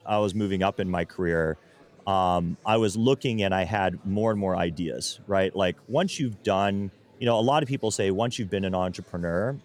I was moving up in my career, um, I was looking and I had more and more ideas, right? Like, once you've done, you know, a lot of people say once you've been an entrepreneur,